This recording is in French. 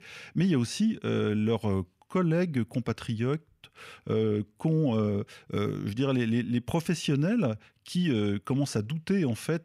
mais il y a aussi euh, leurs collègues compatriotes. Euh, qu'ont euh, euh, je dirais les, les, les professionnels qui euh, commencent à douter en